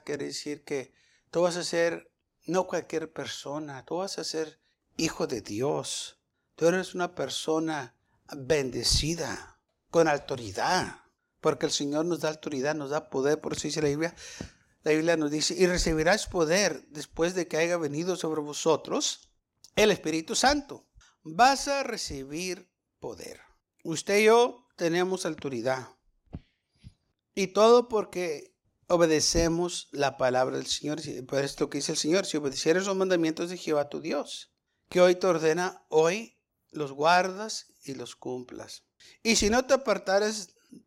quiere decir que tú vas a ser no cualquier persona, tú vas a ser hijo de Dios. Tú eres una persona bendecida, con autoridad. Porque el Señor nos da autoridad, nos da poder, por eso dice la Biblia. La Biblia nos dice, ¿y recibirás poder después de que haya venido sobre vosotros? el Espíritu Santo vas a recibir poder. Usted y yo tenemos autoridad. Y todo porque obedecemos la palabra del Señor, por esto que dice el Señor, si obedecieras los mandamientos de Jehová tu Dios, que hoy te ordena hoy, los guardas y los cumplas. Y si no te apartares